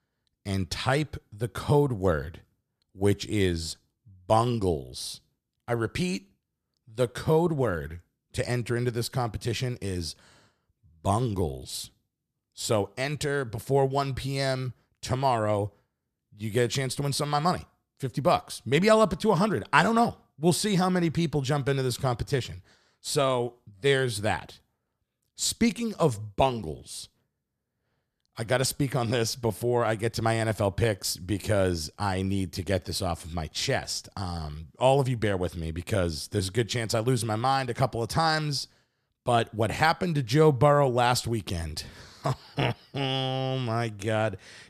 and type the code word, which is bungles. I repeat, the code word to enter into this competition is. Bungles. So enter before 1 p.m. tomorrow. You get a chance to win some of my money. 50 bucks. Maybe I'll up it to 100. I don't know. We'll see how many people jump into this competition. So there's that. Speaking of bungles, I got to speak on this before I get to my NFL picks because I need to get this off of my chest. Um, all of you bear with me because there's a good chance I lose my mind a couple of times but what happened to joe burrow last weekend oh my god